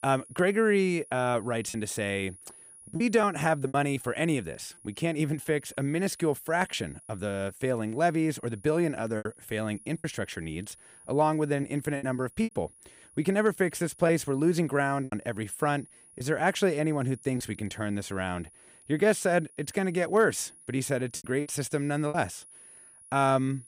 Gregory uh, writes in to say. We don't have the money for any of this. We can't even fix a minuscule fraction of the failing levies or the billion other failing infrastructure needs, along with an infinite number of people. We can never fix this place. We're losing ground on every front. Is there actually anyone who thinks we can turn this around? Your guest said it's going to get worse, but he said it's a great system nonetheless. What um,